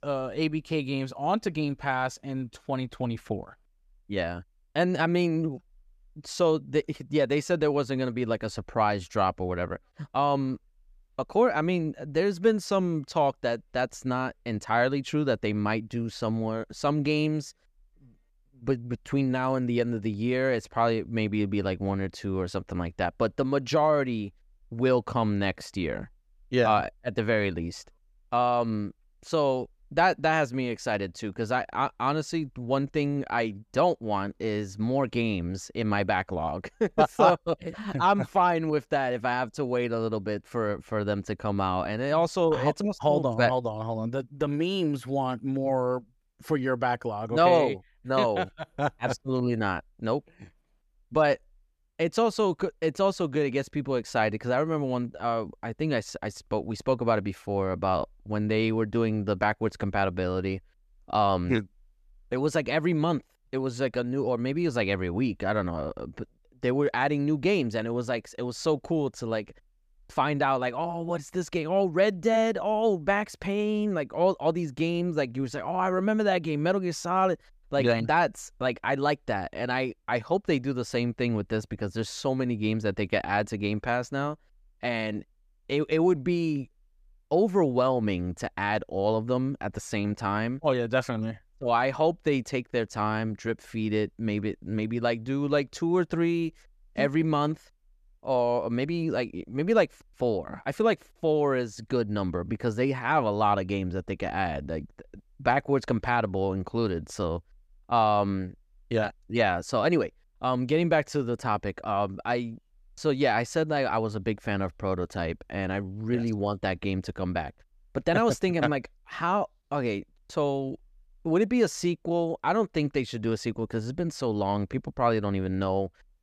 uh, ABK games onto Game Pass in 2024. Yeah. And I mean, so they, yeah, they said there wasn't gonna be like a surprise drop or whatever. Um, A court, i mean there's been some talk that that's not entirely true that they might do some, more, some games but between now and the end of the year it's probably maybe it'd be like one or two or something like that but the majority will come next year yeah uh, at the very least um so that, that has me excited too, because I, I honestly one thing I don't want is more games in my backlog. so I'm fine with that if I have to wait a little bit for for them to come out. And it also I, hold on, that, hold on, hold on. The the memes want more for your backlog. Okay? No, no, absolutely not. Nope, but. It's also it's also good it gets people excited because I remember one uh, I think I, I spoke we spoke about it before about when they were doing the backwards compatibility, um, it was like every month it was like a new or maybe it was like every week I don't know but they were adding new games and it was like it was so cool to like find out like oh what's this game oh Red Dead oh Backs Pain like all all these games like you were like oh I remember that game Metal Gear Solid. Like yeah. that's like I like that. And I, I hope they do the same thing with this because there's so many games that they could add to Game Pass now. And it, it would be overwhelming to add all of them at the same time. Oh yeah, definitely. Well, I hope they take their time, drip feed it, maybe maybe like do like two or three every month or maybe like maybe like four. I feel like four is a good number because they have a lot of games that they could add, like backwards compatible included, so um yeah. Yeah. So anyway, um getting back to the topic. Um I so yeah, I said that I was a big fan of prototype and I really yes. want that game to come back. But then I was thinking, I'm like, how okay, so would it be a sequel? I don't think they should do a sequel because it's been so long. People probably don't even know